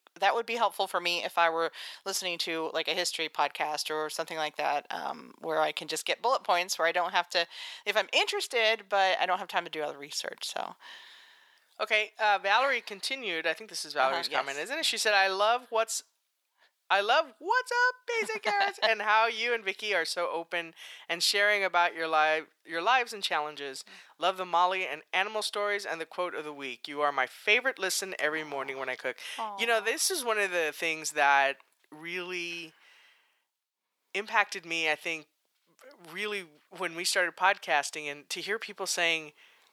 that would be helpful for me if i were listening to like a history podcast or something like that um, where i can just get bullet points where i don't have to if i'm interested but i don't have time to do all the research so okay uh, valerie continued i think this is valerie's uh-huh, yes. comment isn't it she said i love what's I love what's up, basic carrots, and how you and Vicky are so open and sharing about your li- your lives and challenges. Love the Molly and animal stories and the quote of the week. You are my favorite listen every morning when I cook. Aww. You know, this is one of the things that really impacted me, I think, really when we started podcasting and to hear people saying